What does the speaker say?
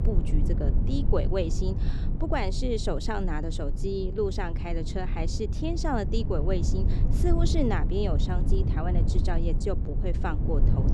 布局这个低轨卫星，不管是手上拿的手机、路上开的车，还是天上的低轨卫星，似乎是哪边有商机，台湾的制造业就不会放过投